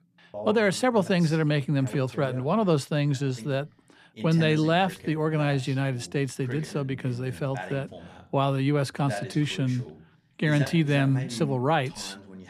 Well, there are several things that are making them feel threatened. One of those things is that when they left the organized united states they did so because they felt that while the us constitution guaranteed them civil rights